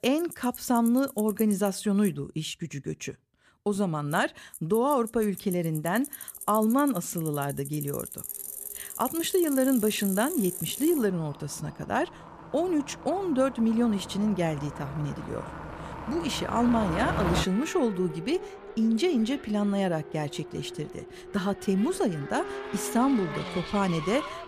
en kapsamlı organizasyonuydu iş gücü göçü. O zamanlar Doğu Avrupa ülkelerinden Alman asıllılar da geliyordu. 60'lı yılların başından 70'li yılların ortasına kadar 13-14 milyon işçinin geldiği tahmin ediliyor. Bu işi Almanya alışılmış olduğu gibi ince ince planlayarak gerçekleştirdi. Daha Temmuz ayında İstanbul'da Tophane'de